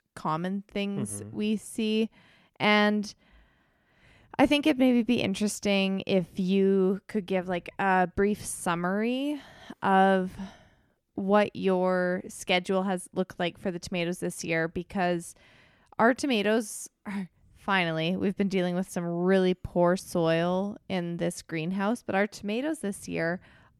common things mm-hmm. we see, and I think it maybe be interesting if you could give like a brief summary of what your schedule has looked like for the tomatoes this year, because our tomatoes are finally. We've been dealing with some really poor soil in this greenhouse, but our tomatoes this year